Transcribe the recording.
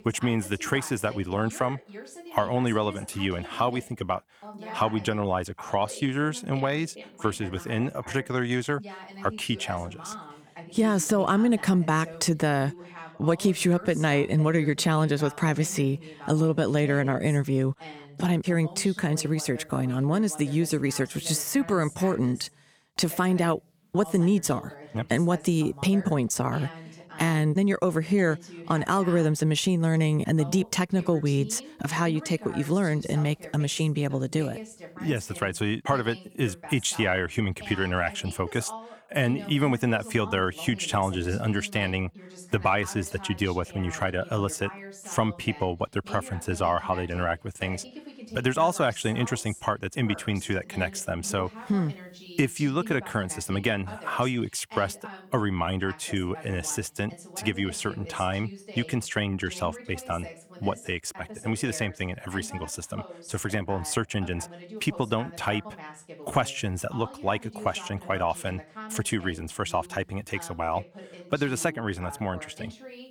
which means the traces that we learn from are only relevant to you and how we think about how we generalize across users in ways versus within a particular user are key challenges yeah so i'm going to come back to the what keeps you up at night and what are your challenges with privacy a little bit later in our interview but i'm hearing two kinds of research going on one is the user research which is super important to find out what the needs are yeah. and what the pain points are and then you're over here on algorithms and machine learning and the deep technical weeds of how you take what you've learned and make a machine be able to do it. Yes, that's right. So part of it is HCI or human computer interaction focused. And even within that field, there are huge challenges in understanding the biases that you deal with when you try to elicit from people what their preferences are, how they'd interact with things. But there's also actually an interesting part that's in between two that connects them. So hmm. If you look at a current system, again, how you expressed a reminder to an assistant to give you a certain time, you constrained yourself based on what they expected. And we see the same thing in every single system. So, for example, in search engines, people don't type questions that look like a question quite often for two reasons. First off, typing it takes a while. But there's a second reason that's more interesting